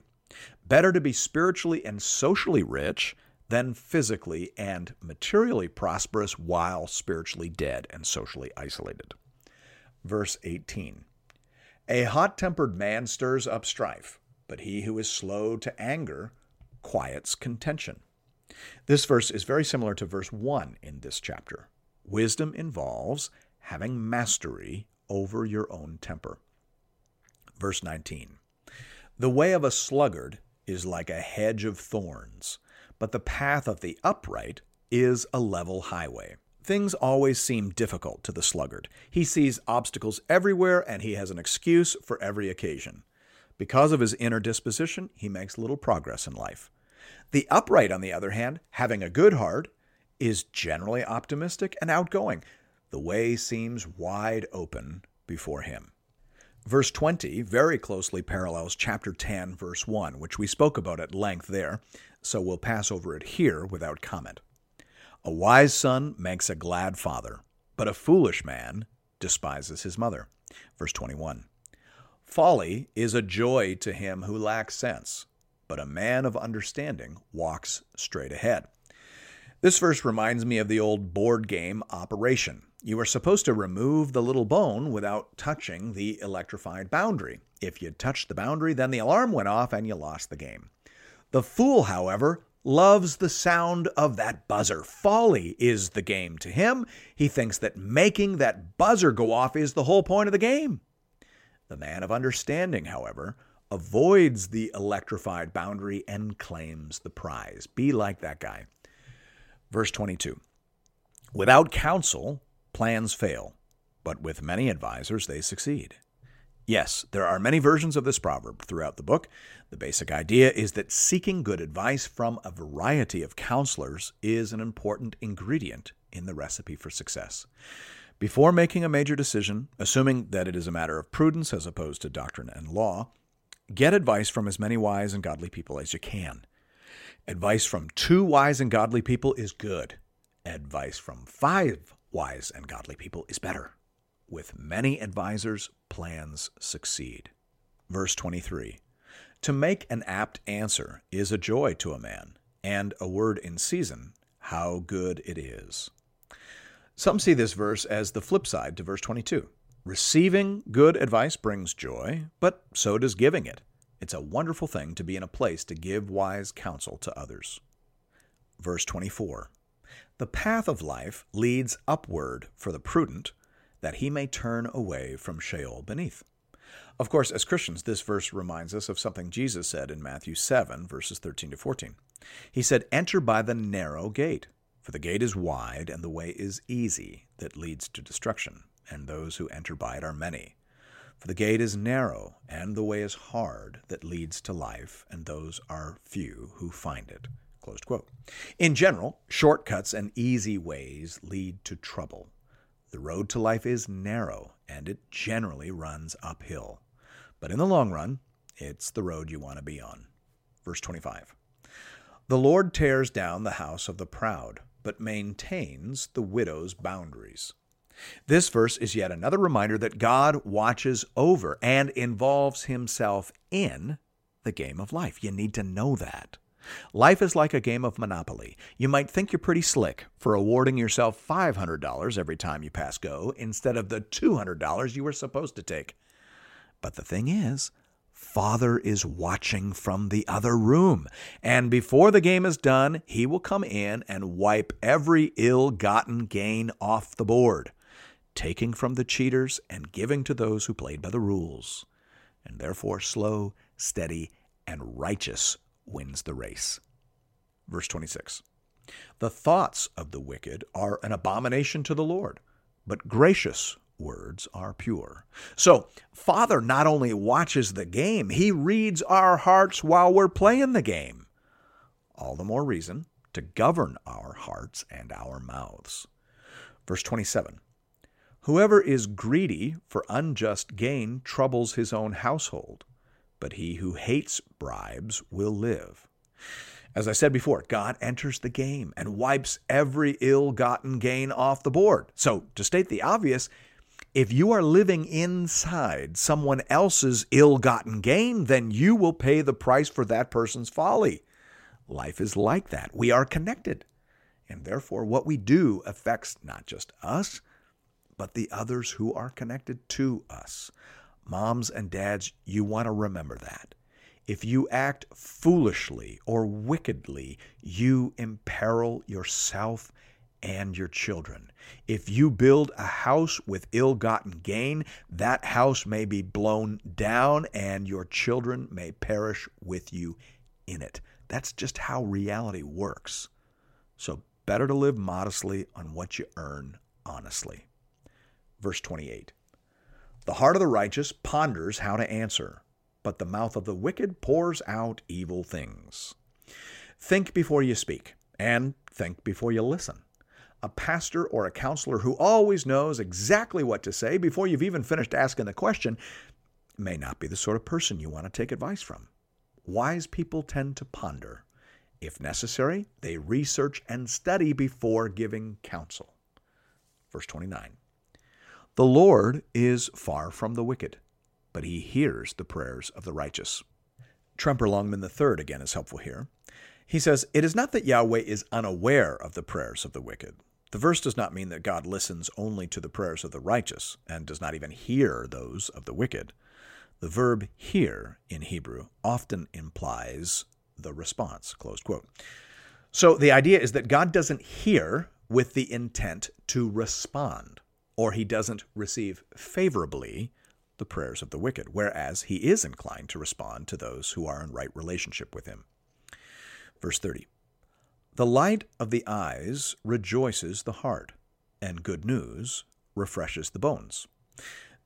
Better to be spiritually and socially rich than physically and materially prosperous while spiritually dead and socially isolated. Verse 18 A hot tempered man stirs up strife, but he who is slow to anger quiets contention. This verse is very similar to verse 1 in this chapter. Wisdom involves having mastery over your own temper. Verse 19 The way of a sluggard is like a hedge of thorns, but the path of the upright is a level highway. Things always seem difficult to the sluggard. He sees obstacles everywhere, and he has an excuse for every occasion. Because of his inner disposition, he makes little progress in life. The upright, on the other hand, having a good heart, is generally optimistic and outgoing. The way seems wide open before him. Verse 20 very closely parallels chapter 10, verse 1, which we spoke about at length there, so we'll pass over it here without comment. A wise son makes a glad father, but a foolish man despises his mother. Verse 21. Folly is a joy to him who lacks sense, but a man of understanding walks straight ahead. This verse reminds me of the old board game Operation. You were supposed to remove the little bone without touching the electrified boundary. If you touched the boundary, then the alarm went off and you lost the game. The fool, however, loves the sound of that buzzer. Folly is the game to him. He thinks that making that buzzer go off is the whole point of the game. The man of understanding, however, avoids the electrified boundary and claims the prize. Be like that guy. Verse 22, without counsel, plans fail, but with many advisors, they succeed. Yes, there are many versions of this proverb throughout the book. The basic idea is that seeking good advice from a variety of counselors is an important ingredient in the recipe for success. Before making a major decision, assuming that it is a matter of prudence as opposed to doctrine and law, get advice from as many wise and godly people as you can. Advice from two wise and godly people is good. Advice from five wise and godly people is better. With many advisors, plans succeed. Verse 23. To make an apt answer is a joy to a man, and a word in season, how good it is. Some see this verse as the flip side to verse 22. Receiving good advice brings joy, but so does giving it. It's a wonderful thing to be in a place to give wise counsel to others. Verse 24. The path of life leads upward for the prudent, that he may turn away from Sheol beneath. Of course, as Christians, this verse reminds us of something Jesus said in Matthew 7, verses 13 to 14. He said, Enter by the narrow gate, for the gate is wide and the way is easy, that leads to destruction, and those who enter by it are many. For the gate is narrow and the way is hard that leads to life, and those are few who find it. Quote. In general, shortcuts and easy ways lead to trouble. The road to life is narrow and it generally runs uphill. But in the long run, it's the road you want to be on. Verse 25 The Lord tears down the house of the proud, but maintains the widow's boundaries. This verse is yet another reminder that God watches over and involves himself in the game of life. You need to know that. Life is like a game of Monopoly. You might think you're pretty slick for awarding yourself $500 every time you pass go instead of the $200 you were supposed to take. But the thing is, Father is watching from the other room. And before the game is done, he will come in and wipe every ill-gotten gain off the board. Taking from the cheaters and giving to those who played by the rules, and therefore slow, steady, and righteous wins the race. Verse 26. The thoughts of the wicked are an abomination to the Lord, but gracious words are pure. So, Father not only watches the game, he reads our hearts while we're playing the game. All the more reason to govern our hearts and our mouths. Verse 27. Whoever is greedy for unjust gain troubles his own household, but he who hates bribes will live. As I said before, God enters the game and wipes every ill-gotten gain off the board. So, to state the obvious, if you are living inside someone else's ill-gotten gain, then you will pay the price for that person's folly. Life is like that. We are connected, and therefore what we do affects not just us. But the others who are connected to us. Moms and dads, you want to remember that. If you act foolishly or wickedly, you imperil yourself and your children. If you build a house with ill gotten gain, that house may be blown down and your children may perish with you in it. That's just how reality works. So, better to live modestly on what you earn honestly. Verse 28. The heart of the righteous ponders how to answer, but the mouth of the wicked pours out evil things. Think before you speak, and think before you listen. A pastor or a counselor who always knows exactly what to say before you've even finished asking the question may not be the sort of person you want to take advice from. Wise people tend to ponder. If necessary, they research and study before giving counsel. Verse 29. The Lord is far from the wicked, but he hears the prayers of the righteous. Tremper Longman III again is helpful here. He says, It is not that Yahweh is unaware of the prayers of the wicked. The verse does not mean that God listens only to the prayers of the righteous and does not even hear those of the wicked. The verb hear in Hebrew often implies the response. Closed quote. So the idea is that God doesn't hear with the intent to respond. Or he doesn't receive favorably the prayers of the wicked, whereas he is inclined to respond to those who are in right relationship with him. Verse 30: The light of the eyes rejoices the heart, and good news refreshes the bones.